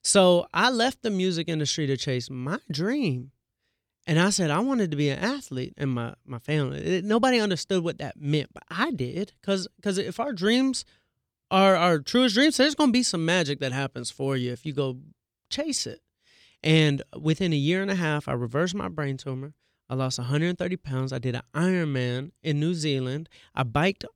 So I left the music industry to chase my dream. And I said, I wanted to be an athlete in my, my family. It, nobody understood what that meant, but I did. Because cause if our dreams are our truest dreams, there's going to be some magic that happens for you if you go chase it. And within a year and a half, I reversed my brain tumor. I lost 130 pounds. I did an Ironman in New Zealand. I biked